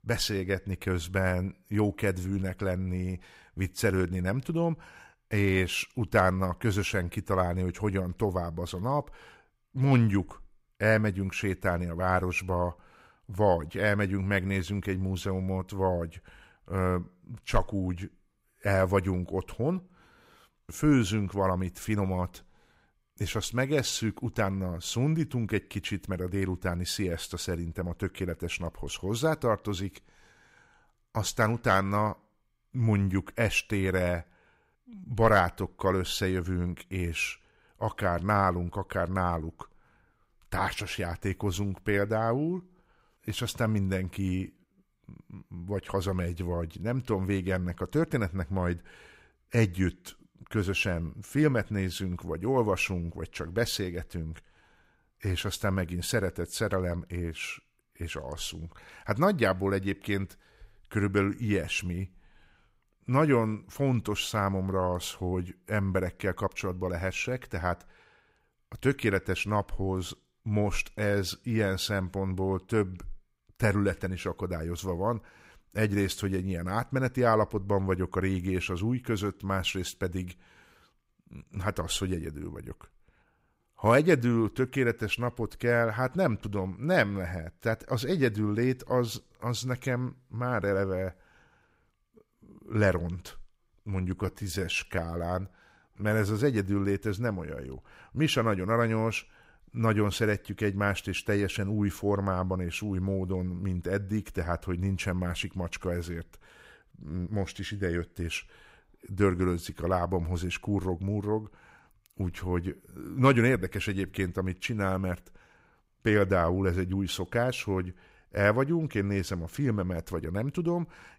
beszélgetni közben, jókedvűnek lenni, viccelődni nem tudom, és utána közösen kitalálni, hogy hogyan tovább az a nap. Mondjuk elmegyünk sétálni a városba, vagy elmegyünk megnézzünk egy múzeumot, vagy csak úgy el vagyunk otthon, főzünk valamit finomat, és azt megesszük, utána szundítunk egy kicsit, mert a délutáni siesta szerintem a tökéletes naphoz hozzátartozik, aztán utána mondjuk estére barátokkal összejövünk, és akár nálunk, akár náluk társasjátékozunk például, és aztán mindenki vagy hazamegy, vagy nem tudom, vége ennek a történetnek, majd együtt, közösen filmet nézünk, vagy olvasunk, vagy csak beszélgetünk, és aztán megint szeretet, szerelem, és, és alszunk. Hát nagyjából egyébként, körülbelül ilyesmi. Nagyon fontos számomra az, hogy emberekkel kapcsolatba lehessek, tehát a tökéletes naphoz most ez ilyen szempontból több területen is akadályozva van. Egyrészt, hogy egy ilyen átmeneti állapotban vagyok a régi és az új között, másrészt pedig hát az, hogy egyedül vagyok. Ha egyedül tökéletes napot kell, hát nem tudom, nem lehet. Tehát az egyedüllét az, az nekem már eleve leront mondjuk a tízes skálán, mert ez az egyedüllét, ez nem olyan jó. Misa nagyon aranyos, nagyon szeretjük egymást, és teljesen új formában és új módon, mint eddig. Tehát, hogy nincsen másik macska ezért most is idejött, és dörgölőzik a lábamhoz, és kurrog, múrog. Úgyhogy nagyon érdekes egyébként, amit csinál, mert például ez egy új szokás, hogy el vagyunk, én nézem a filmemet, vagy a nem tudom,